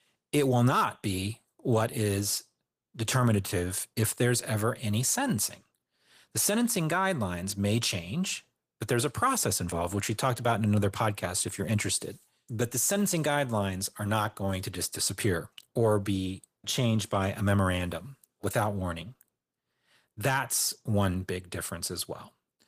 It will not be what is determinative if there's ever any sentencing. The sentencing guidelines may change, but there's a process involved, which we talked about in another podcast if you're interested. But the sentencing guidelines are not going to just disappear or be changed by a memorandum without warning. That's one big difference as well.